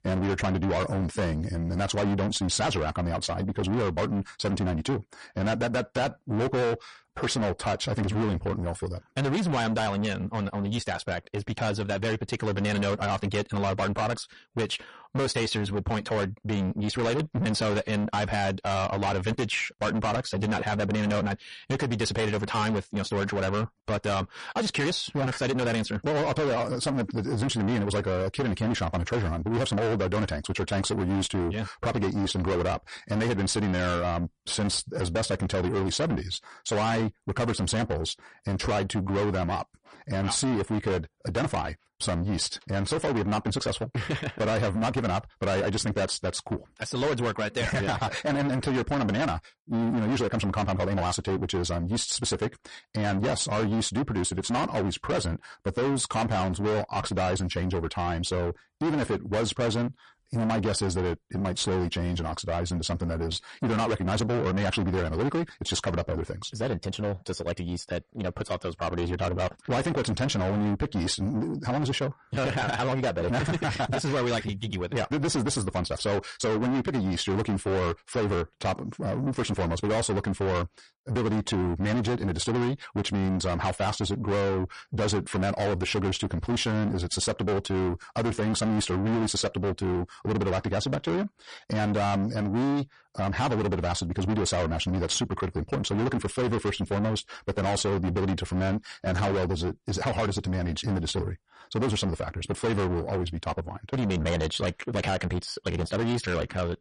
and we are trying to do our own thing. And, and that's why you don't see Sazerac on the outside because we are Barton 1792. And that, that, that, that local personal touch, I think, mm-hmm. is really important. We all feel that and the reason why i'm dialing in on the on the yeast aspect is because of that very particular banana note i often get in a lot of barton products which most tasters would point toward being yeast related mm-hmm. and so that and i've had uh, a lot of vintage barton products that did not have that banana note and, I, and it could be dissipated over time with you know storage or whatever but um, I was just curious because yeah. you know, I didn't know that answer. Well, well I'll tell you I'll, something that, that is interesting to me. And it was like a, a kid in a candy shop on a treasure hunt. But we have some old uh, donut tanks, which are tanks that were used to yeah. propagate yeast and grow it up. And they had been sitting there um, since, as best I can tell, the early 70s. So I recovered some samples and tried to grow them up and wow. see if we could identify some yeast. And so far we have not been successful, but I have not given up, but I, I just think that's, that's cool. That's the Lord's work right there. yeah. And, and, and to your point on banana, you, you know, usually it comes from a compound called amyl acetate, which is um, yeast specific. And yes, our yeast do produce it. It's not always present, but those compounds will oxidize and change over time. So even if it was present, you know, my guess is that it, it might slowly change and oxidize into something that is either not recognizable or it may actually be there analytically. It's just covered up by other things. Is that intentional to select a yeast that, you know, puts off those properties you're talking about? Well, I think what's intentional when you pick yeast and th- how long is this show? how long you got, buddy? this is where we like to get geeky with it. Yeah, th- this, is, this is the fun stuff. So, so when you pick a yeast, you're looking for flavor top uh, first and foremost, but you're also looking for… Ability to manage it in a distillery, which means um, how fast does it grow? Does it ferment all of the sugars to completion? Is it susceptible to other things? Some yeasts are really susceptible to a little bit of lactic acid bacteria. And, um, and we um, have a little bit of acid because we do a sour mash, and to me, that's super critically important. So you're looking for flavor first and foremost, but then also the ability to ferment, and how well does it is how hard is it to manage in the distillery? So those are some of the factors, but flavor will always be top of mind. What do you mean manage? Like like how it competes like against other yeast, or like how's it?